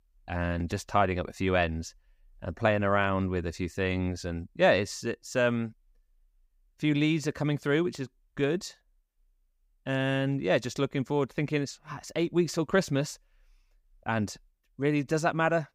and just tidying up a few ends and playing around with a few things and yeah it's it's um a few leads are coming through which is good and yeah just looking forward thinking it's, it's eight weeks till christmas and really does that matter